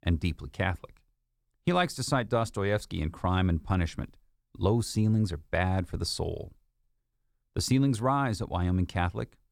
and deeply Catholic. He likes to cite Dostoevsky in Crime and Punishment: Low ceilings are bad for the soul. The ceilings rise at Wyoming Catholic,